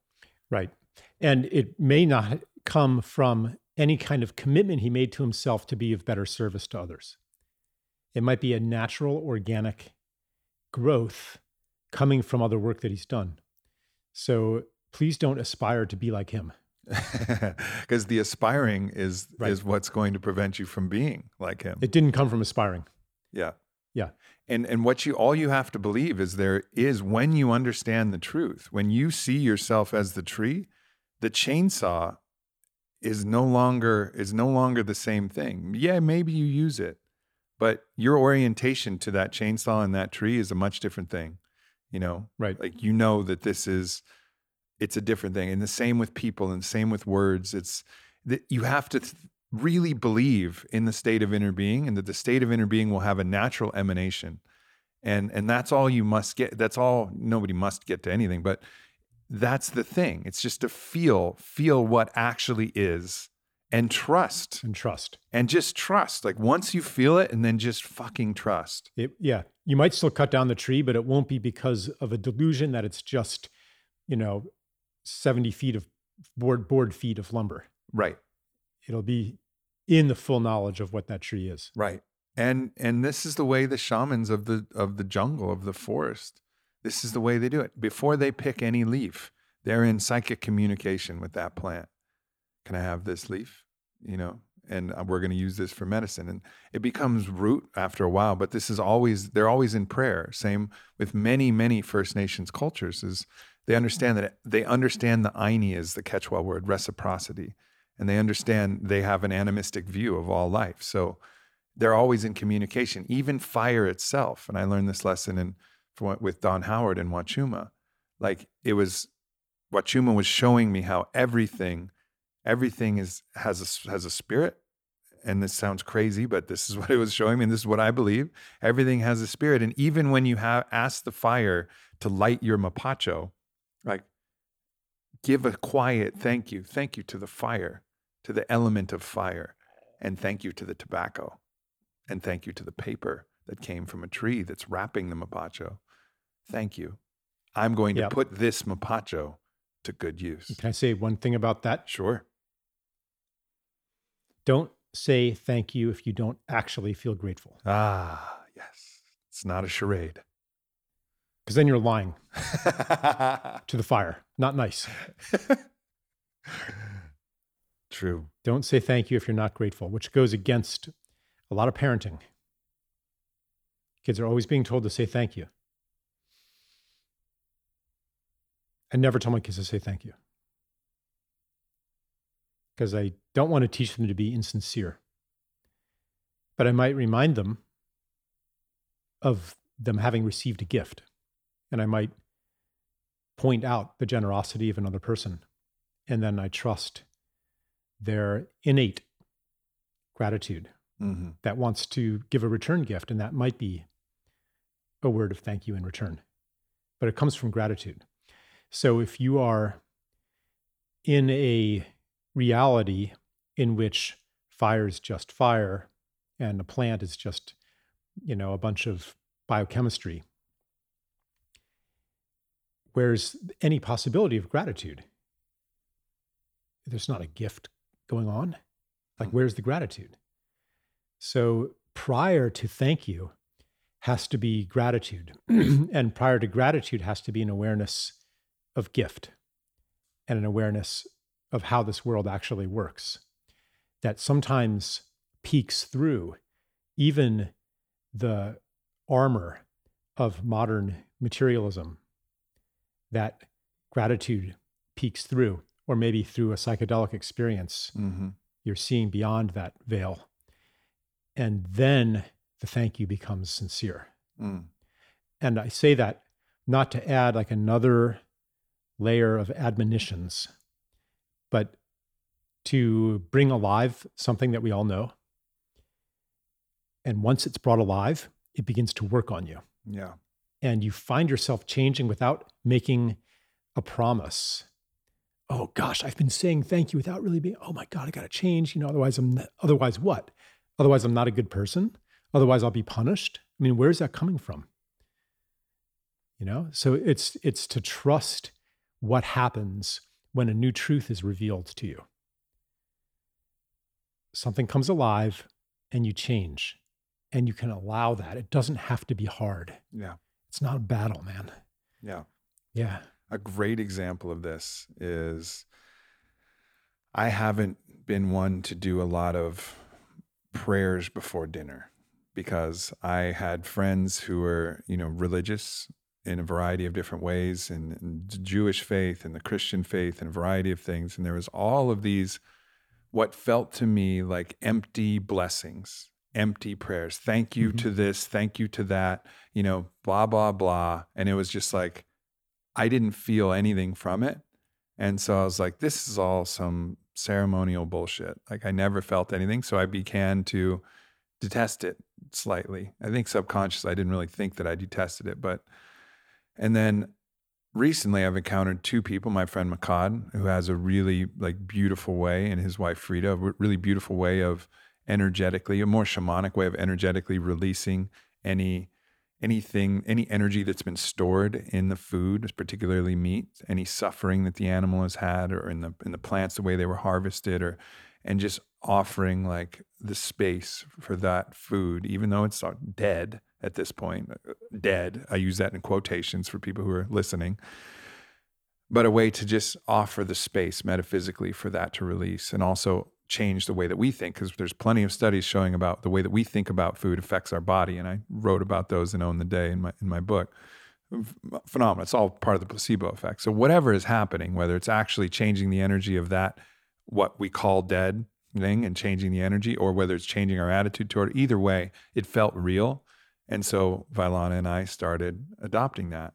Right. And it may not come from any kind of commitment he made to himself to be of better service to others, it might be a natural, organic growth coming from other work that he's done. So please don't aspire to be like him. Cuz the aspiring is, right. is what's going to prevent you from being like him. It didn't come from aspiring. Yeah. Yeah. And, and what you all you have to believe is there is when you understand the truth, when you see yourself as the tree, the chainsaw is no longer is no longer the same thing. Yeah, maybe you use it, but your orientation to that chainsaw and that tree is a much different thing you know right like you know that this is it's a different thing and the same with people and same with words it's that you have to really believe in the state of inner being and that the state of inner being will have a natural emanation and and that's all you must get that's all nobody must get to anything but that's the thing it's just to feel feel what actually is and trust, and trust, and just trust. Like once you feel it, and then just fucking trust. It, yeah, you might still cut down the tree, but it won't be because of a delusion that it's just, you know, seventy feet of board board feet of lumber. Right. It'll be in the full knowledge of what that tree is. Right. And and this is the way the shamans of the of the jungle of the forest. This is the way they do it. Before they pick any leaf, they're in psychic communication with that plant. Can I have this leaf? You know, and we're going to use this for medicine, and it becomes root after a while. But this is always—they're always in prayer. Same with many, many First Nations cultures is they understand that it, they understand the aini is the quechua word reciprocity, and they understand they have an animistic view of all life. So they're always in communication, even fire itself. And I learned this lesson in from, with Don Howard and Wachuma, like it was Wachuma was showing me how everything. Everything is has a has a spirit and this sounds crazy but this is what it was showing me and this is what I believe everything has a spirit and even when you have asked the fire to light your mapacho like right. give a quiet thank you thank you to the fire to the element of fire and thank you to the tobacco and thank you to the paper that came from a tree that's wrapping the mapacho thank you i'm going to yep. put this mapacho to good use can i say one thing about that sure don't say thank you if you don't actually feel grateful ah yes it's not a charade because then you're lying to the fire not nice true don't say thank you if you're not grateful which goes against a lot of parenting kids are always being told to say thank you and never tell my kids to say thank you because I don't want to teach them to be insincere. But I might remind them of them having received a gift. And I might point out the generosity of another person. And then I trust their innate gratitude mm-hmm. that wants to give a return gift. And that might be a word of thank you in return. But it comes from gratitude. So if you are in a Reality in which fire is just fire and a plant is just, you know, a bunch of biochemistry. Where's any possibility of gratitude? There's not a gift going on. Like, where's the gratitude? So, prior to thank you has to be gratitude. and prior to gratitude has to be an awareness of gift and an awareness. Of how this world actually works, that sometimes peeks through even the armor of modern materialism, that gratitude peeks through, or maybe through a psychedelic experience, mm-hmm. you're seeing beyond that veil. And then the thank you becomes sincere. Mm. And I say that not to add like another layer of admonitions but to bring alive something that we all know and once it's brought alive it begins to work on you yeah and you find yourself changing without making a promise oh gosh i've been saying thank you without really being oh my god i got to change you know otherwise i'm not, otherwise what otherwise i'm not a good person otherwise i'll be punished i mean where is that coming from you know so it's it's to trust what happens When a new truth is revealed to you, something comes alive and you change and you can allow that. It doesn't have to be hard. Yeah. It's not a battle, man. Yeah. Yeah. A great example of this is I haven't been one to do a lot of prayers before dinner because I had friends who were, you know, religious in a variety of different ways in, in Jewish faith and the Christian faith and a variety of things. And there was all of these what felt to me like empty blessings, empty prayers. Thank you mm-hmm. to this, thank you to that. You know, blah, blah, blah. And it was just like I didn't feel anything from it. And so I was like, this is all some ceremonial bullshit. Like I never felt anything. So I began to detest it slightly. I think subconsciously I didn't really think that I detested it, but and then recently I've encountered two people, my friend Makad, who has a really like beautiful way and his wife Frida, a really beautiful way of energetically, a more shamanic way of energetically releasing any anything, any energy that's been stored in the food, particularly meat, any suffering that the animal has had or in the in the plants the way they were harvested or and just offering like the space for that food, even though it's not dead. At this point, dead. I use that in quotations for people who are listening. But a way to just offer the space metaphysically for that to release and also change the way that we think, because there's plenty of studies showing about the way that we think about food affects our body. And I wrote about those in Own the Day in my, in my book. Phenomenal. It's all part of the placebo effect. So, whatever is happening, whether it's actually changing the energy of that, what we call dead thing, and changing the energy, or whether it's changing our attitude toward it, either way, it felt real. And so Vailana and I started adopting that.